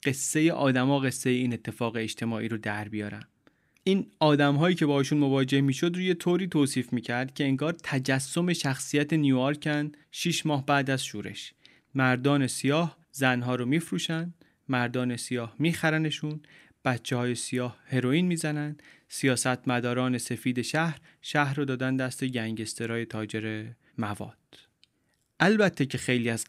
قصه آدما قصه این اتفاق اجتماعی رو در بیارم این آدمهایی که باشون با مواجه می روی طوری توصیف می کرد که انگار تجسم شخصیت نیوارکن شش ماه بعد از شورش مردان سیاه زنها رو می فروشن، مردان سیاه می خرنشون. بچه های سیاه هروئین می سیاستمداران سیاست مداران سفید شهر شهر رو دادن دست گنگسترهای تاجر مواد البته که خیلی از